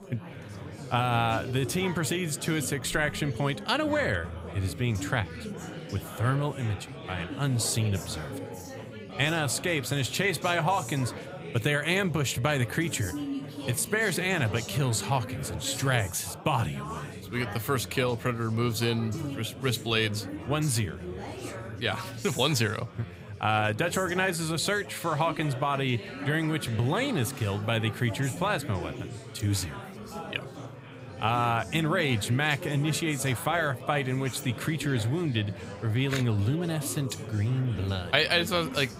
uh, the team proceeds to its extraction point, unaware it is being tracked with thermal imaging by an unseen observer. Anna escapes and is chased by Hawkins, but they are ambushed by the creature. It spares Anna, but kills Hawkins and drags his body away. So we get the first kill, Predator moves in with his wrist blades. 1-0. Yeah, one zero. Uh, Dutch organizes a search for Hawkins' body during which Blaine is killed by the creature's plasma weapon. Two zero. Yep. Yeah. Uh, enraged, Mac initiates a firefight in which the creature is wounded, revealing luminescent green blood. I, I just like